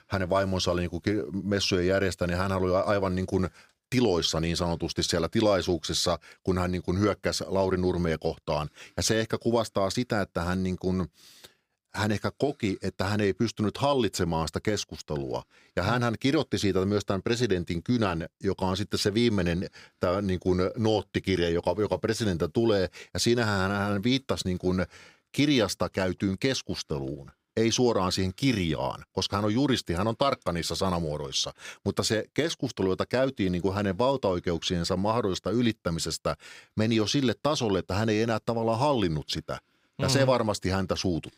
hänen vaimonsa oli niin messujen järjestä, niin hän oli aivan niin kuin tiloissa niin sanotusti siellä tilaisuuksissa, kun hän niin kuin hyökkäsi Lauri Nurmea kohtaan. Ja se ehkä kuvastaa sitä, että hän... Niin kuin hän ehkä koki, että hän ei pystynyt hallitsemaan sitä keskustelua. Ja hän, hän kirjoitti siitä myös tämän presidentin kynän, joka on sitten se viimeinen tämän, niin kuin, noottikirja, joka, joka presidenttä tulee. Ja siinä hän, hän viittasi niin kuin, kirjasta käytyyn keskusteluun, ei suoraan siihen kirjaan, koska hän on juristi, hän on tarkka niissä sanamuodoissa. Mutta se keskustelu, jota käytiin niin kuin hänen valtaoikeuksiensa mahdollisesta ylittämisestä, meni jo sille tasolle, että hän ei enää tavallaan hallinnut sitä. Ja mm-hmm. se varmasti häntä